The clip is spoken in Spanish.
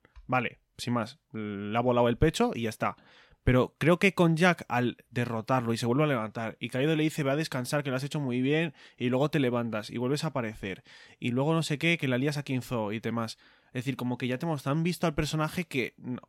vale, sin más le ha volado el pecho y ya está. Pero creo que con Jack al derrotarlo y se vuelve a levantar, y Caído le dice, va a descansar, que lo has hecho muy bien, y luego te levantas y vuelves a aparecer, y luego no sé qué, que la lías a Quinzo y demás. Es decir, como que ya tenemos tan visto al personaje que no,